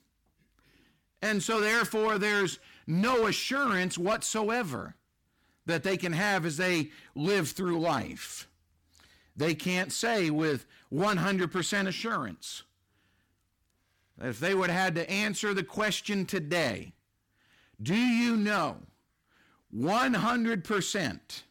and so therefore there's no assurance whatsoever that they can have as they live through life. They can't say with one hundred percent assurance if they would have had to answer the question today, do you know one hundred percent